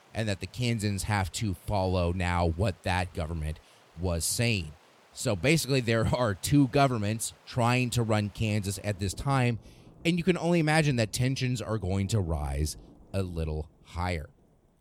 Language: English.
And that the Kansans have to follow now what that government was saying. So basically, there are two governments trying to run Kansas at this time. And you can only imagine that tensions are going to rise a little higher.